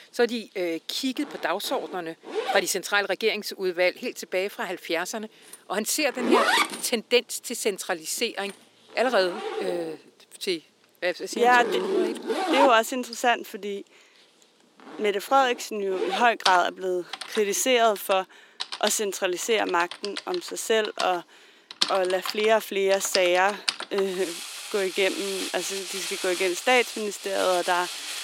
så de kigget på dagsordnerne fra de centrale regeringsudvalg helt tilbage fra 70'erne, og han ser den her tendens til centralisering allerede øh, til hvad er det, jeg siger, ja, 2001. Det, det er jo også interessant fordi Mette Frederiksen jo i høj grad er blevet kritiseret for at centralisere magten om sig selv og, og lade flere og flere sager øh, gå igennem. Altså, de skal gå igennem statsministeriet, og der er